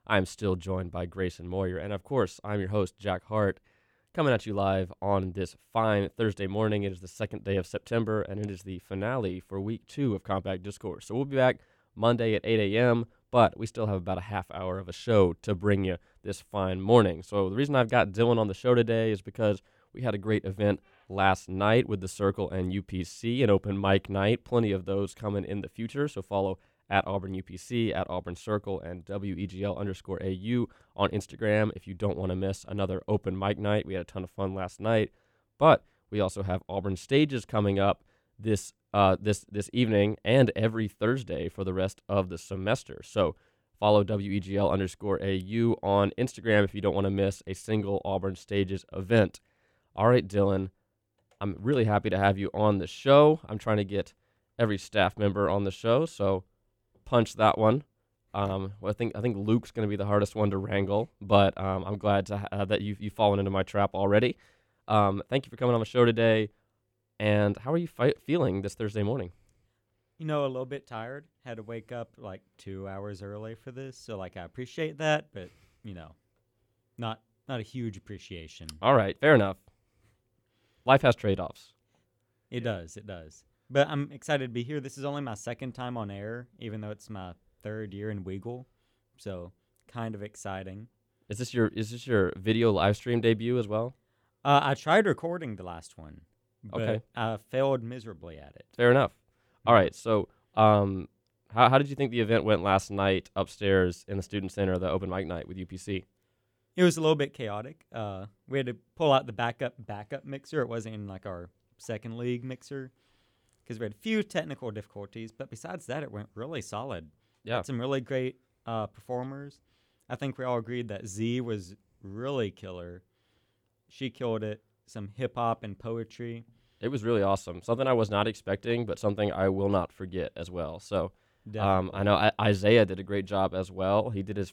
I'm still joined by Grayson Moyer. And of course, I'm your host, Jack Hart, coming at you live on this fine Thursday morning. It is the second day of September, and it is the finale for week two of Compact Discourse. So we'll be back Monday at 8 a.m. But we still have about a half hour of a show to bring you this fine morning. So the reason I've got Dylan on the show today is because we had a great event last night with the Circle and UPC, an open mic night. Plenty of those coming in the future. So follow at Auburn UPC, at Auburn Circle and W-E-G-L underscore A U on Instagram if you don't want to miss another open mic night. We had a ton of fun last night. But we also have Auburn stages coming up this. Uh, this this evening and every Thursday for the rest of the semester. So follow wegl underscore au on Instagram if you don't want to miss a single Auburn stages event. All right, Dylan, I'm really happy to have you on the show. I'm trying to get every staff member on the show, so punch that one. Um, well, I think I think Luke's going to be the hardest one to wrangle, but um, I'm glad to ha- that you you've fallen into my trap already. Um, thank you for coming on the show today. And how are you fi- feeling this Thursday morning?: You know, a little bit tired, had to wake up like two hours early for this, so like I appreciate that, but you know not not a huge appreciation. All right, fair enough. Life has trade-offs. It does, it does. but I'm excited to be here. This is only my second time on air, even though it's my third year in Weagle. so kind of exciting. Is this your is this your video live stream debut as well? Uh, I tried recording the last one. But okay. I failed miserably at it. Fair enough. All right. So, um, how how did you think the event went last night upstairs in the Student Center, the open mic night with UPC? It was a little bit chaotic. Uh, we had to pull out the backup backup mixer. It wasn't in, like our second league mixer because we had a few technical difficulties. But besides that, it went really solid. Yeah. Had some really great uh, performers. I think we all agreed that Z was really killer. She killed it some hip hop and poetry. It was really awesome. Something I was not expecting, but something I will not forget as well. So um, I know I- Isaiah did a great job as well. He did his